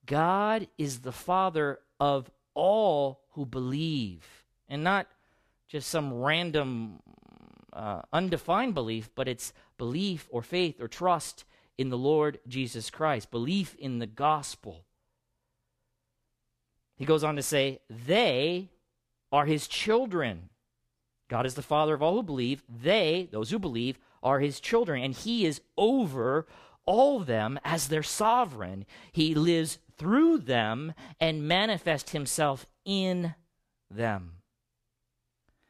God is the Father of all. All who believe, and not just some random uh, undefined belief, but it's belief or faith or trust in the Lord Jesus Christ, belief in the gospel. He goes on to say, they are his children, God is the Father of all who believe they those who believe are his children, and he is over all of them as their sovereign. He lives through them and manifest himself in them